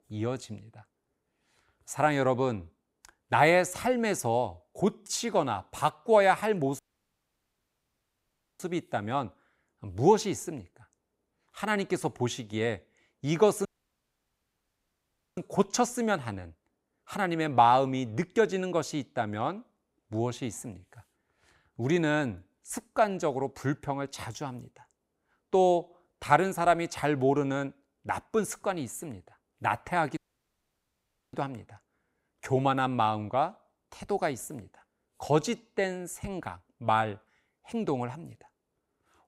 이어집니다. 사랑 여러분, 나의 삶에서 고치거나 바꿔야 할 모습이 있다면 무엇이 있습니까? 하나님께서 보시기에 이것은 고쳤으면 하는 하나님의 마음이 느껴지는 것이 있다면 무엇이 있습니까? 우리는 습관적으로 불평을 자주 합니다. 또 다른 사람이 잘 모르는 나쁜 습관이 있습니다. 나태하기도 합니다. 교만한 마음과 태도가 있습니다. 거짓된 생각, 말, 행동을 합니다.